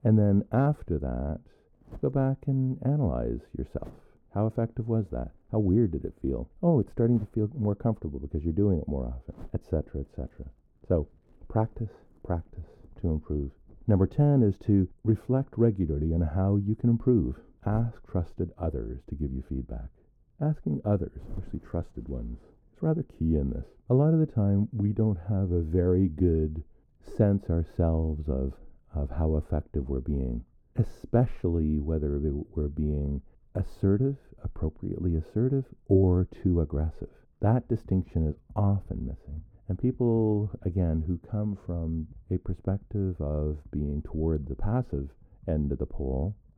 And then after that, go back and analyze yourself. How effective was that? How weird did it feel? Oh, it's starting to feel more comfortable because you're doing it more often, etc., cetera, etc. Cetera. So, practice, practice to improve. Number 10 is to reflect regularly on how you can improve. Ask trusted others to give you feedback. Asking others, especially trusted ones, is rather key in this. A lot of the time, we don't have a very good sense ourselves of of how effective we're being, especially whether it be we're being assertive appropriately assertive or too aggressive that distinction is often missing and people again who come from a perspective of being toward the passive end of the pole